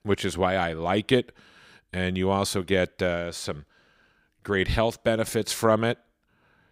which is why I like it. And you also get uh, some great health benefits from it.